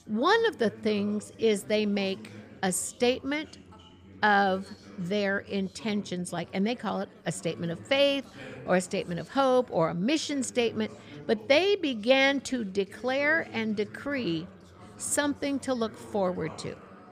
One of the things is they make a statement. Of their intentions, like, and they call it a statement of faith or a statement of hope or a mission statement, but they began to declare and decree something to look forward to.